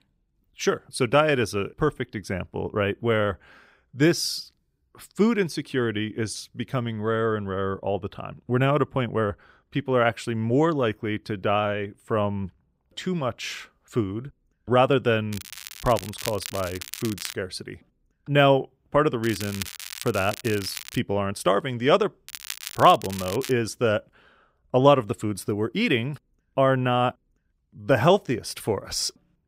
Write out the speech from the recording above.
Sure. So, diet is a perfect example, right? Where this food insecurity is becoming rarer and rarer all the time. We're now at a point where people are actually more likely to die from too much food rather than problems caused by food scarcity. Now, part of the reason for that is people aren't starving. The other problem, though, is that. A lot of the foods that we're eating are not the healthiest for us.